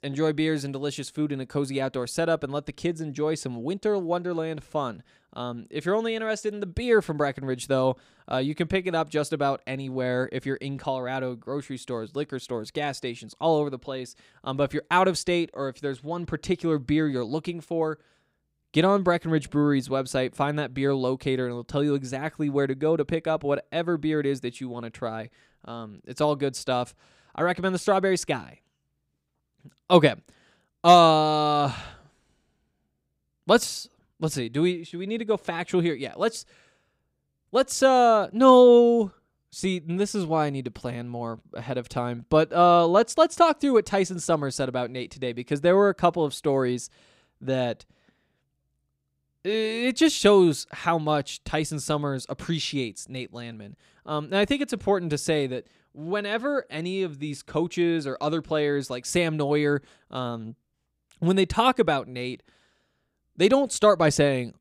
enjoy beers and delicious food in a cozy outdoor setup and let the kids enjoy some winter wonderland fun. Um, if you're only interested in the beer from Breckenridge, though, uh, you can pick it up just about anywhere if you're in Colorado grocery stores, liquor stores, gas stations, all over the place. Um, but if you're out of state or if there's one particular beer you're looking for, get on Breckenridge Brewery's website, find that beer locator, and it'll tell you exactly where to go to pick up whatever beer it is that you want to try. Um, it's all good stuff. I recommend the Strawberry Sky. Okay. Uh let's let's see. Do we should we need to go factual here? Yeah, let's let's uh no see and this is why I need to plan more ahead of time. But uh let's let's talk through what Tyson Summers said about Nate today because there were a couple of stories that it just shows how much Tyson Summers appreciates Nate Landman. Um, and I think it's important to say that whenever any of these coaches or other players, like Sam Neuer, um, when they talk about Nate, they don't start by saying,